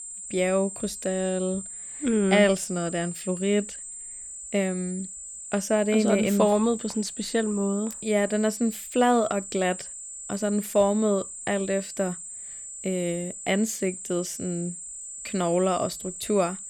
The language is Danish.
bjergkrystal. Mm. Alt sådan noget, der er en florid. Um, og så er det og så er den formet en formet på sådan en speciel måde? Ja, den er sådan flad og glat, og så er den formet alt efter øh, ansigtets knogler og struktur.